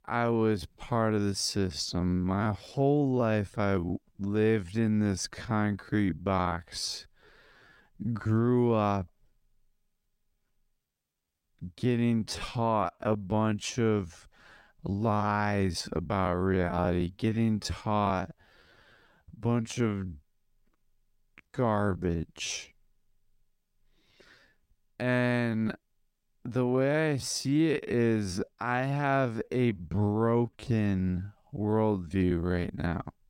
I was part of the system my whole life. I lived in this concrete box, grew up getting taught a bunch of lies about reality, getting taught a bunch of garbage. And the way I see it is, I have a broken worldview right now,